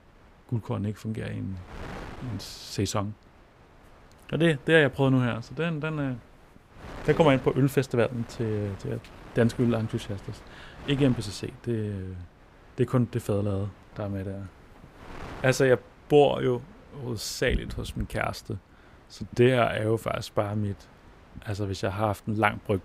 guldkorn ikke fungere i en, i en sæson. Og det, det har jeg prøvet nu her, så den, den, er, den kommer ind på Ølfestivalen til, til Danske Øl entusiaster Ikke på MPCC, det, det er kun det fadlade, der er med der. Altså, jeg bor jo hovedsageligt hos min kæreste, så det her er jo faktisk bare mit, Altså hvis jeg har haft en lang